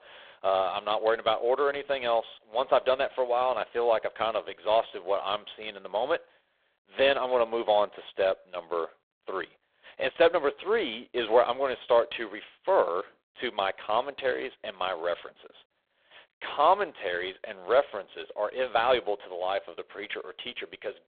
Uh, I'm not worrying about order or anything else. Once I've done that for a while and I feel like I've kind of exhausted what I'm seeing in the moment, then I'm going to move on to step number three. And step number three is where I'm going to start to refer to my commentaries and my references. Commentaries and references are invaluable to the life of the preacher or teacher because